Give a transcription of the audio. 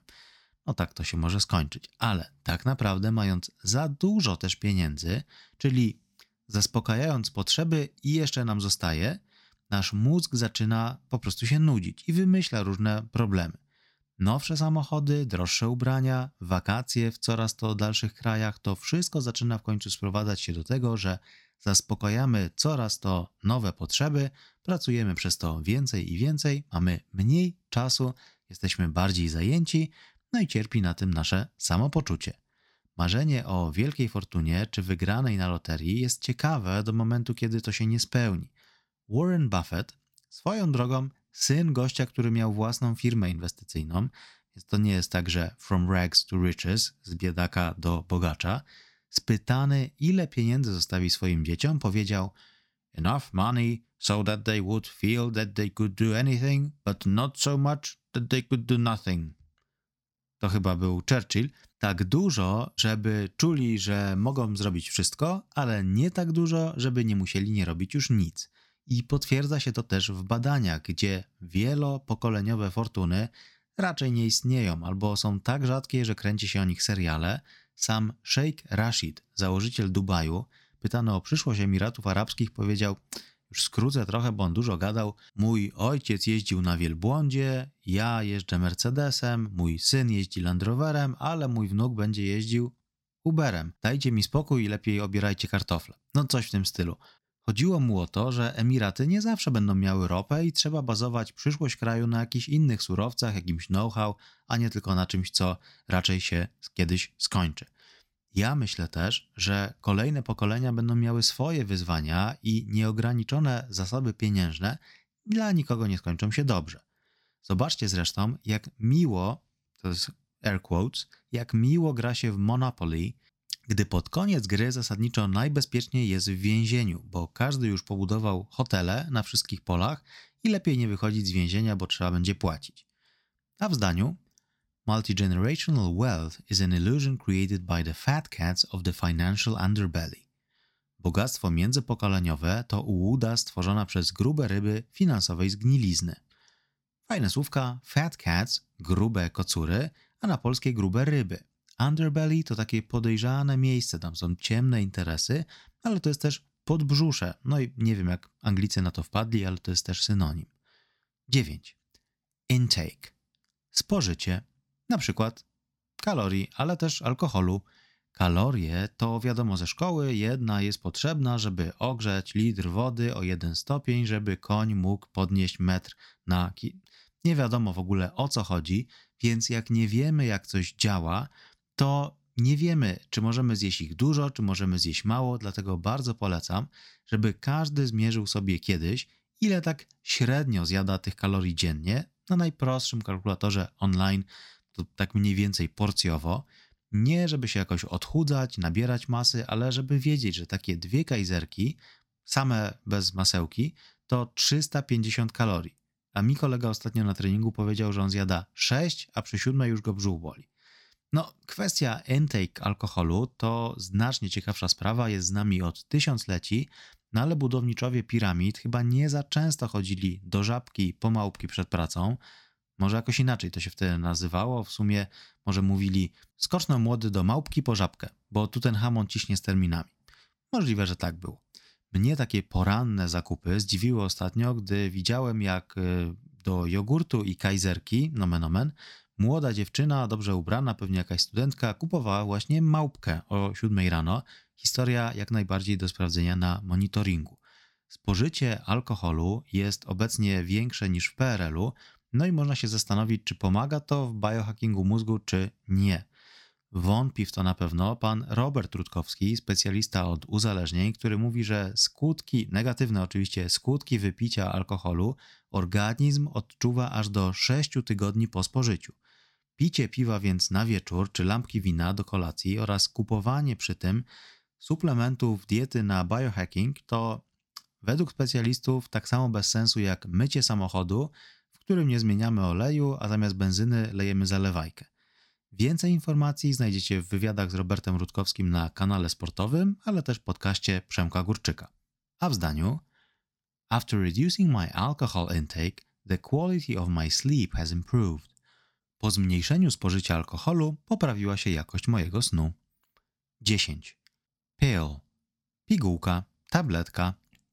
No tak to się może skończyć, ale tak naprawdę, mając za dużo też pieniędzy, czyli zaspokajając potrzeby, i jeszcze nam zostaje, nasz mózg zaczyna po prostu się nudzić i wymyśla różne problemy. Nowsze samochody, droższe ubrania, wakacje w coraz to dalszych krajach to wszystko zaczyna w końcu sprowadzać się do tego, że Zaspokajamy coraz to nowe potrzeby, pracujemy przez to więcej i więcej, mamy mniej czasu, jesteśmy bardziej zajęci, no i cierpi na tym nasze samopoczucie. Marzenie o wielkiej fortunie czy wygranej na loterii jest ciekawe do momentu, kiedy to się nie spełni. Warren Buffett, swoją drogą, syn gościa, który miał własną firmę inwestycyjną, więc to nie jest tak, że from rags to riches, z biedaka do bogacza. Spytany, ile pieniędzy zostawi swoim dzieciom, powiedział Enough money so that they would feel that they could do anything, but not so much that they could do nothing. To chyba był Churchill. Tak dużo, żeby czuli, że mogą zrobić wszystko, ale nie tak dużo, żeby nie musieli nie robić już nic. I potwierdza się to też w badaniach, gdzie wielopokoleniowe fortuny. Raczej nie istnieją, albo są tak rzadkie, że kręci się o nich seriale. Sam Sheikh Rashid, założyciel Dubaju, pytany o przyszłość Emiratów Arabskich, powiedział: Już skrócę trochę, bo on dużo gadał. Mój ojciec jeździł na wielbłądzie, ja jeżdżę Mercedesem, mój syn jeździ Landrowerem, ale mój wnuk będzie jeździł Uberem. Dajcie mi spokój i lepiej obierajcie kartofle. No, coś w tym stylu. Chodziło mu o to, że emiraty nie zawsze będą miały ropę i trzeba bazować przyszłość kraju na jakichś innych surowcach, jakimś know-how, a nie tylko na czymś co raczej się kiedyś skończy. Ja myślę też, że kolejne pokolenia będą miały swoje wyzwania i nieograniczone zasoby pieniężne dla nikogo nie skończą się dobrze. Zobaczcie zresztą, jak miło to jest air quotes, jak miło gra się w Monopoly. Gdy pod koniec gry zasadniczo najbezpieczniej jest w więzieniu, bo każdy już pobudował hotele na wszystkich polach i lepiej nie wychodzić z więzienia, bo trzeba będzie płacić. A w zdaniu: Multigenerational wealth is an illusion created by the fat cats of the financial underbelly. Bogactwo międzypokoleniowe to ułuda stworzona przez grube ryby finansowej zgnilizny. Fajna słówka: Fat cats, grube kocury, a na polskiej grube ryby. Underbelly to takie podejrzane miejsce, tam są ciemne interesy, ale to jest też podbrzusze. No i nie wiem, jak Anglicy na to wpadli, ale to jest też synonim. 9. Intake. Spożycie, na przykład kalorii, ale też alkoholu. Kalorie to wiadomo ze szkoły, jedna jest potrzebna, żeby ogrzać litr wody o jeden stopień, żeby koń mógł podnieść metr na ki- Nie wiadomo w ogóle o co chodzi, więc jak nie wiemy, jak coś działa to nie wiemy, czy możemy zjeść ich dużo, czy możemy zjeść mało, dlatego bardzo polecam, żeby każdy zmierzył sobie kiedyś, ile tak średnio zjada tych kalorii dziennie. Na najprostszym kalkulatorze online to tak mniej więcej porcjowo. Nie, żeby się jakoś odchudzać, nabierać masy, ale żeby wiedzieć, że takie dwie kajzerki, same bez masełki, to 350 kalorii. A mi kolega ostatnio na treningu powiedział, że on zjada 6, a przy 7 już go brzuch boli. No, kwestia intake alkoholu to znacznie ciekawsza sprawa, jest z nami od tysiącleci, no ale budowniczowie piramid chyba nie za często chodzili do żabki po małpki przed pracą, może jakoś inaczej to się wtedy nazywało, w sumie może mówili skoczno młody do małpki po żabkę, bo tu ten hamon ciśnie z terminami. Możliwe, że tak było. Mnie takie poranne zakupy zdziwiły ostatnio, gdy widziałem, jak do jogurtu i kaiserki, no menomen, Młoda dziewczyna, dobrze ubrana, pewnie jakaś studentka, kupowała właśnie małpkę o siódmej rano. Historia jak najbardziej do sprawdzenia na monitoringu. Spożycie alkoholu jest obecnie większe niż w PRL-u, no i można się zastanowić, czy pomaga to w biohackingu mózgu, czy nie. Wątpi w to na pewno pan Robert Rutkowski, specjalista od uzależnień, który mówi, że skutki, negatywne oczywiście, skutki wypicia alkoholu organizm odczuwa aż do 6 tygodni po spożyciu. Picie piwa więc na wieczór czy lampki wina do kolacji oraz kupowanie przy tym suplementów diety na biohacking to według specjalistów tak samo bez sensu jak mycie samochodu, w którym nie zmieniamy oleju, a zamiast benzyny lejemy zalewajkę. Więcej informacji znajdziecie w wywiadach z Robertem Rutkowskim na kanale sportowym, ale też w podcaście Przemka Górczyka. A w zdaniu After reducing my alcohol intake, the quality of my sleep has improved. Po zmniejszeniu spożycia alkoholu poprawiła się jakość mojego snu. 10. Pill. Pigułka. Tabletka.